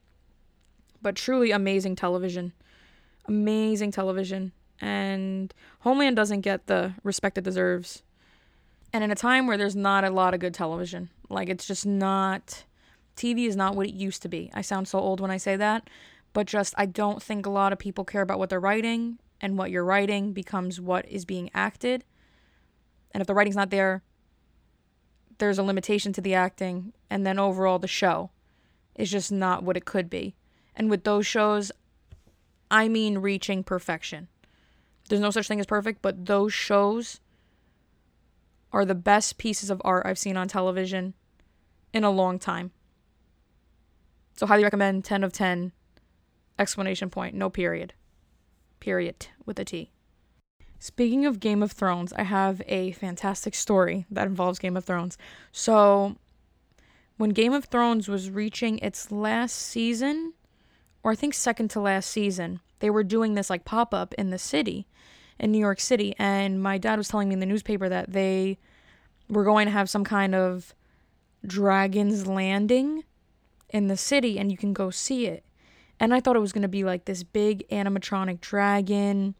But truly amazing television. Amazing television. And Homeland doesn't get the respect it deserves. And in a time where there's not a lot of good television, like it's just not, TV is not what it used to be. I sound so old when I say that. But just, I don't think a lot of people care about what they're writing and what you're writing becomes what is being acted. And if the writing's not there, there's a limitation to the acting and then overall the show. It's just not what it could be. And with those shows, I mean reaching perfection. There's no such thing as perfect, but those shows are the best pieces of art I've seen on television in a long time. So highly recommend ten of ten explanation point. No period. Period. With a T. Speaking of Game of Thrones, I have a fantastic story that involves Game of Thrones. So when Game of Thrones was reaching its last season, or I think second to last season, they were doing this like pop up in the city, in New York City. And my dad was telling me in the newspaper that they were going to have some kind of dragon's landing in the city and you can go see it. And I thought it was going to be like this big animatronic dragon.